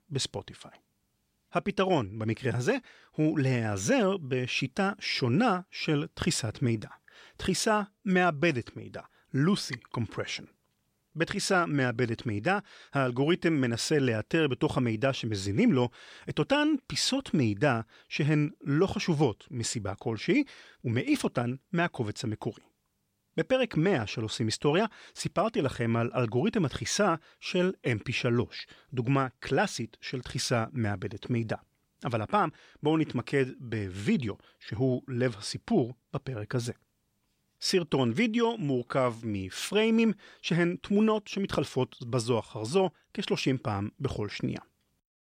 בספוטיפיי. הפתרון במקרה הזה הוא להיעזר בשיטה שונה של תחיסת מידע. תחיסה מאבדת מידע, Lucy Compression. בתחיסה מאבדת מידע, האלגוריתם מנסה לאתר בתוך המידע שמזינים לו את אותן פיסות מידע שהן לא חשובות מסיבה כלשהי, ומעיף אותן מהקובץ המקורי. בפרק 130 היסטוריה סיפרתי לכם על אלגוריתם התחיסה של mp3, דוגמה קלאסית של תחיסה מאבדת מידע. אבל הפעם בואו נתמקד בווידאו, שהוא לב הסיפור בפרק הזה. סרטון וידאו מורכב מפריימים, שהן תמונות שמתחלפות בזו אחר זו כ-30 פעם בכל שנייה.